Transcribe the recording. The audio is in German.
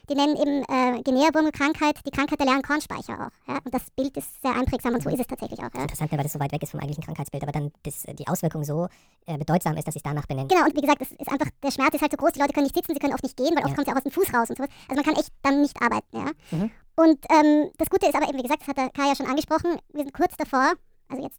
die nennen eben äh, Guinea-Wurmkrankheit die Krankheit der leeren Kornspeicher auch. Ja, und das Bild ist sehr einprägsam und mhm. so ist es tatsächlich auch. Ja. Das ist interessant, ne, weil das so weit weg ist vom eigentlichen Krankheitsbild, aber dann das, die Auswirkung so äh, bedeutsam ist, dass ich es danach benenne. Genau und wie gesagt, es ist einfach der Schmerz ist halt so groß. Die Leute können nicht sitzen, sie können oft nicht gehen, weil oft ja. kommt sie ja auch aus dem Fuß raus und sowas. Also man kann echt dann nicht arbeiten. Ja? Mhm. Und ähm, das Gute ist aber eben, wie gesagt, das hat der Kaya schon angesprochen. Wir sind kurz davor also